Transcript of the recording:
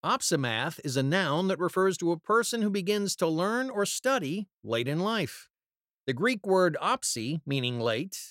Opsimath is a noun that refers to a person who begins to learn or study late in life. The Greek word Opsi, meaning late,